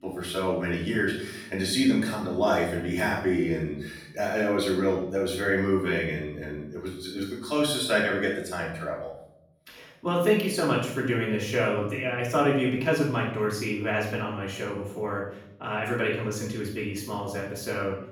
for so many years, and to see them come to life and be happy and I, that was a real that was very moving. And and it was it was the closest I'd ever get to time travel. Well, thank you so much for doing this show. The, I thought of you because of Mike Dorsey, who has been on my show before. Uh, everybody can listen to his Biggie Smalls episode.